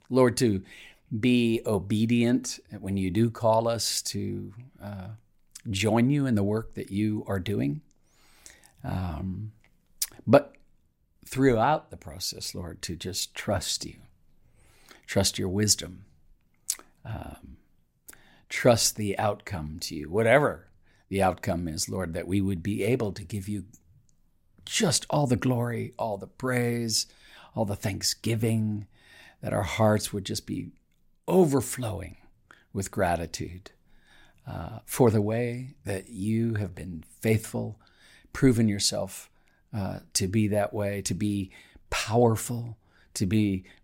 Lord, to be obedient when you do call us to uh, join you in the work that you are doing. Um, but throughout the process, Lord, to just trust you, trust your wisdom, um, trust the outcome to you, whatever the outcome is, Lord, that we would be able to give you just all the glory, all the praise, all the thanksgiving, that our hearts would just be. Overflowing with gratitude uh, for the way that you have been faithful, proven yourself uh, to be that way, to be powerful, to be